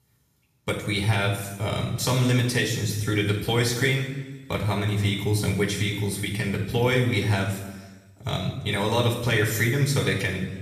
but we have um, some limitations through the deploy screen about how many vehicles and which vehicles we can deploy. We have, um, you know, a lot of player freedom so they can